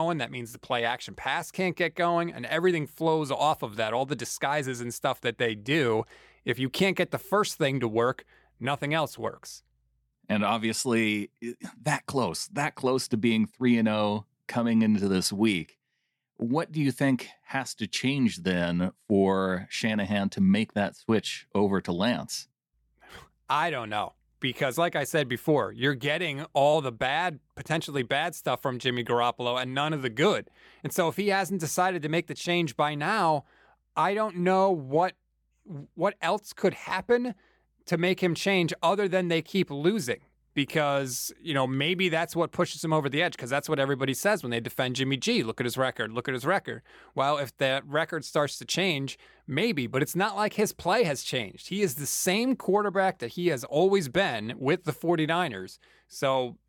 that means the play action pass can't get going and everything flows off of that all the disguises and stuff that they do if you can't get the first thing to work nothing else works and obviously that close that close to being 3 and 0 coming into this week what do you think has to change then for Shanahan to make that switch over to Lance? I don't know. Because like I said before, you're getting all the bad, potentially bad stuff from Jimmy Garoppolo and none of the good. And so if he hasn't decided to make the change by now, I don't know what what else could happen to make him change other than they keep losing because you know, maybe that's what pushes him over the edge because that's what everybody says when they defend Jimmy G look at his record look at his record. Well if that record starts to change, maybe, but it's not like his play has changed. He is the same quarterback that he has always been with the 49ers. so